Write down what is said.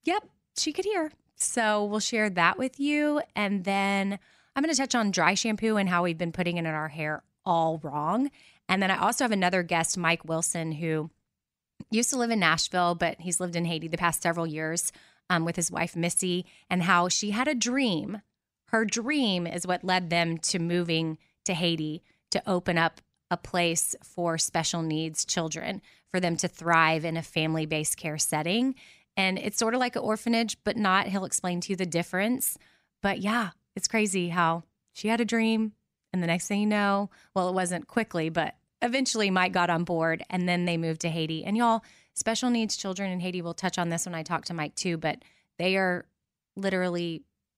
yep, she could hear. So we'll share that with you. And then I'm gonna touch on dry shampoo and how we've been putting it in our hair all wrong. And then I also have another guest, Mike Wilson, who used to live in Nashville, but he's lived in Haiti the past several years um, with his wife, Missy, and how she had a dream. Her dream is what led them to moving to Haiti to open up a place for special needs children, for them to thrive in a family based care setting. And it's sort of like an orphanage, but not. He'll explain to you the difference. But yeah, it's crazy how she had a dream. And the next thing you know, well, it wasn't quickly, but. Eventually, Mike got on board and then they moved to Haiti. And y'all, special needs children in Haiti will touch on this when I talk to Mike too, but they are literally